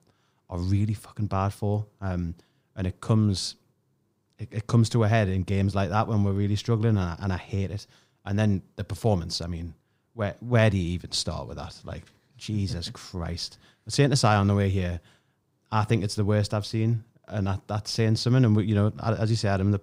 are really fucking bad for. Um, and it comes it, it comes to a head in games like that when we're really struggling and I, and I hate it. And then the performance, I mean, where where do you even start with that? Like Jesus Christ. But Saint Asai on the way here, I think it's the worst I've seen. And I, that's saying something, and we, you know, as you say, Adam,